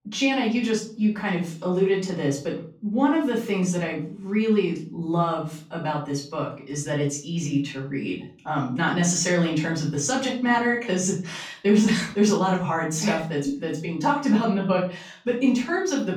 Jana, you just you kind of alluded to this, but one of the things that I really love about this book is that it's easy to read. Um, not necessarily in terms of the subject matter, because there's there's a lot of hard stuff that's that's being talked about in the book. But in terms of the